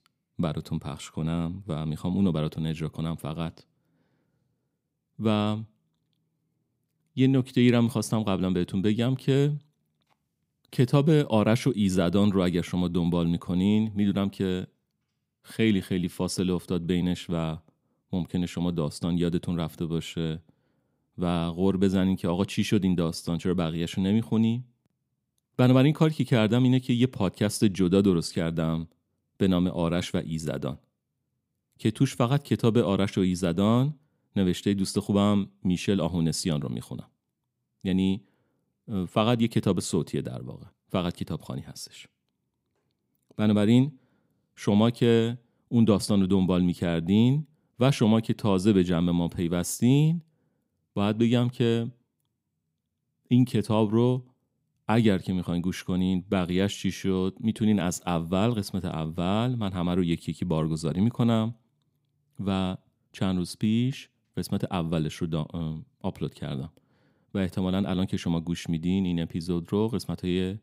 براتون پخش کنم و میخوام اونو براتون اجرا کنم فقط و یه نکته ای را میخواستم قبلا بهتون بگم که کتاب آرش و ایزدان رو اگر شما دنبال میکنین میدونم که خیلی خیلی فاصله افتاد بینش و ممکنه شما داستان یادتون رفته باشه و غور بزنین که آقا چی شد این داستان چرا بقیهش رو نمیخونی؟ بنابراین کاری که کردم اینه که یه پادکست جدا درست کردم به نام آرش و ایزدان که توش فقط کتاب آرش و ایزدان نوشته دوست خوبم میشل آهونسیان رو میخونم یعنی فقط یه کتاب صوتیه در واقع فقط کتابخانی هستش بنابراین شما که اون داستان رو دنبال میکردین و شما که تازه به جمع ما پیوستین باید بگم که این کتاب رو اگر که میخواین گوش کنین بقیهش چی شد میتونین از اول قسمت اول من همه رو یکی یکی بارگذاری میکنم و چند روز پیش قسمت اولش رو دا آپلود کردم و احتمالا الان که شما گوش میدین این اپیزود رو قسمت های